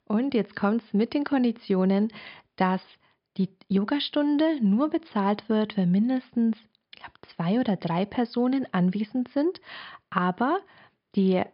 Und jetzt kommt es mit den Konditionen, dass die Yogastunde nur bezahlt wird, wenn mindestens ich glaub, zwei oder drei Personen anwesend sind, aber die